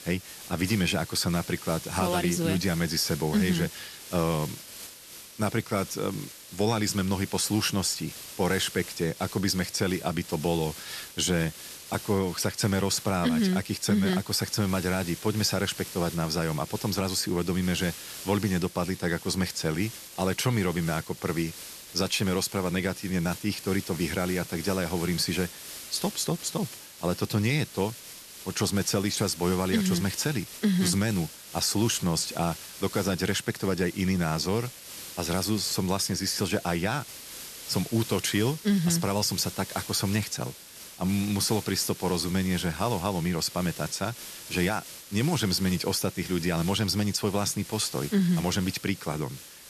Hej? A vidíme, že ako sa napríklad hádali ľudia medzi sebou, hej, mm-hmm. že uh, napríklad um, volali sme mnohí po slušnosti, po rešpekte, ako by sme chceli, aby to bolo, že ako sa chceme rozprávať, mm-hmm. aký chceme, mm-hmm. ako sa chceme mať rádi, poďme sa rešpektovať navzájom. A potom zrazu si uvedomíme, že voľby nedopadli tak, ako sme chceli, ale čo my robíme ako prvý, Začneme rozprávať negatívne na tých, ktorí to vyhrali a tak ďalej. A hovorím si, že stop, stop, stop, ale toto nie je to, o čo sme celý čas bojovali mm-hmm. a čo sme chceli. Mm-hmm. Zmenu a slušnosť a dokázať rešpektovať aj iný názor. A zrazu som vlastne zistil, že aj ja som útočil mm-hmm. a správal som sa tak, ako som nechcel a muselo prísť to porozumenie, že halo, halo, mi rozpamätať sa, že ja nemôžem zmeniť ostatných ľudí, ale môžem zmeniť svoj vlastný postoj mm-hmm. a môžem byť príkladom.